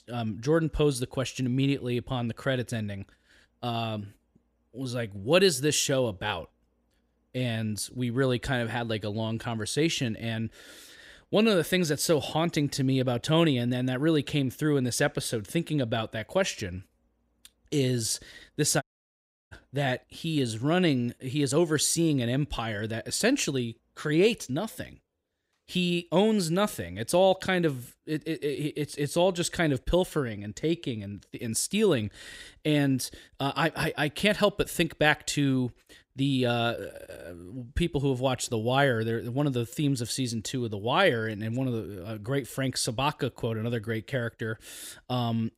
um, Jordan posed the question immediately upon the credits ending um, was like, what is this show about? And we really kind of had like a long conversation. and one of the things that's so haunting to me about Tony and then that really came through in this episode thinking about that question is this that he is running he is overseeing an empire that essentially creates nothing. He owns nothing. It's all kind of, it, it, it, it's it's all just kind of pilfering and taking and and stealing. And uh, I, I, I can't help but think back to the uh, people who have watched The Wire. They're, one of the themes of season two of The Wire, and, and one of the uh, great Frank Sabaka quote, another great character, um,